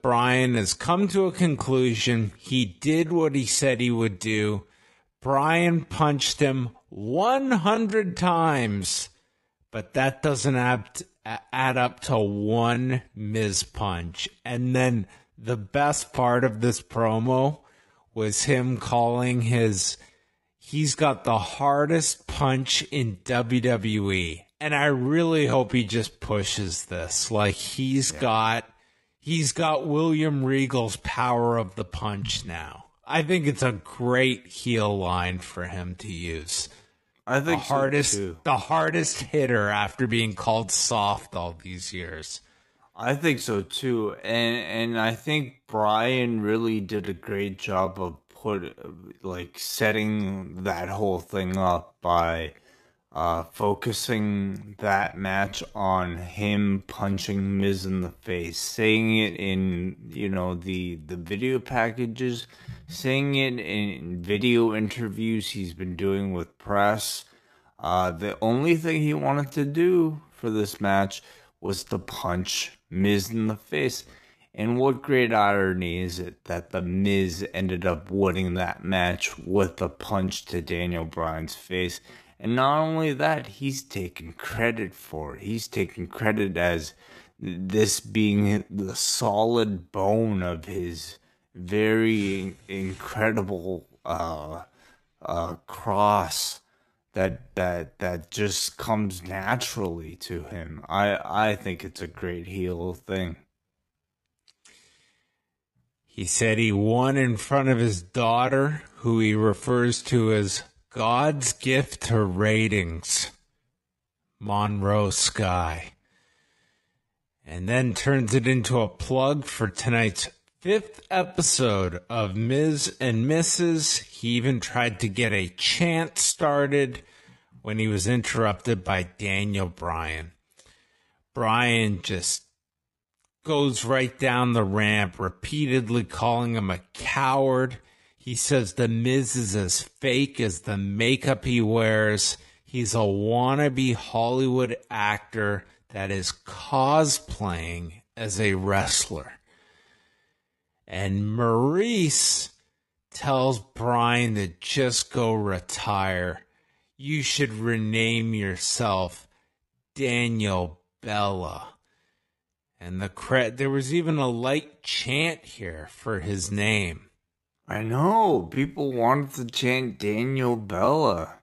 Brian has come to a conclusion. He did what he said he would do, Brian punched him 100 times. But that doesn't add, add up to one Miz punch. And then the best part of this promo was him calling his. He's got the hardest punch in WWE, and I really hope he just pushes this. Like he's yeah. got he's got William Regal's power of the punch now. I think it's a great heel line for him to use. I think the so hardest too. the hardest hitter after being called soft all these years. I think so too, and and I think Brian really did a great job of put like setting that whole thing up by. Uh, focusing that match on him punching miz in the face saying it in you know the, the video packages saying it in video interviews he's been doing with press uh, the only thing he wanted to do for this match was to punch miz in the face and what great irony is it that the miz ended up winning that match with a punch to daniel bryan's face and not only that he's taken credit for it he's taken credit as this being the solid bone of his very incredible uh, uh, cross that, that, that just comes naturally to him. I, I think it's a great heel thing. He said he won in front of his daughter, who he refers to as God's gift to ratings, Monroe Sky. And then turns it into a plug for tonight's fifth episode of Ms. and Mrs. He even tried to get a chant started when he was interrupted by Daniel Bryan. Bryan just goes right down the ramp, repeatedly calling him a coward. He says the Miz is as fake as the makeup he wears. He's a wannabe Hollywood actor that is cosplaying as a wrestler. And Maurice tells Brian to just go retire. You should rename yourself Daniel Bella. And the cre- there was even a light chant here for his name. I know people wanted to chant Daniel Bella.